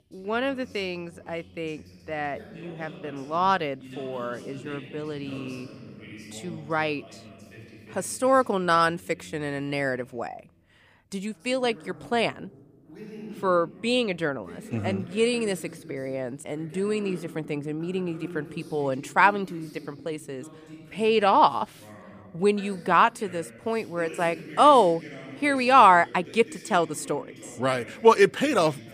one of the things I think that you have been lauded for is your ability to write. Historical nonfiction in a narrative way. Did you feel like your plan for being a journalist mm-hmm. and getting this experience and doing these different things and meeting these different people and traveling to these different places paid off when you got to this point where it's like, oh, here we are, I get to tell the stories? Right. Well, it paid off